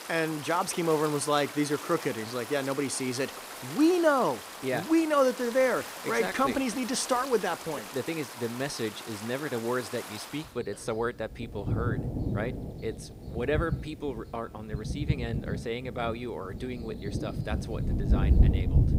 and Jobs came over and was like, "These are crooked." And he's like, "Yeah, nobody sees it. We know. Yeah. We know that they're there." Right? Exactly. Companies need to start with that point. The thing is, the message is never the words that you speak, but it's the word that people heard. Right? it's whatever people are on the receiving end are saying about you or are doing with your stuff that's what the design enabled